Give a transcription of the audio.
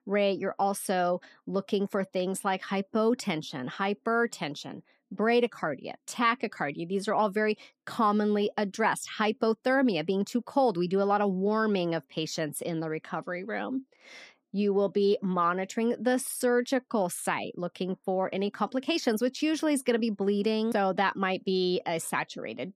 rate, you're also looking for things like hypotension, hypertension, bradycardia, tachycardia. These are all very commonly addressed. Hypothermia, being too cold. We do a lot of warming of patients in the recovery room. You will be monitoring the surgical site, looking for any complications, which usually is going to be bleeding. So, that might be a saturated